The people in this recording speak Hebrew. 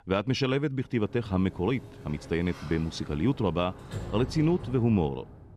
ואת משלבת בכתיבתך המקורית המצטיינת במוסיקליות רבה, רצינות והומור.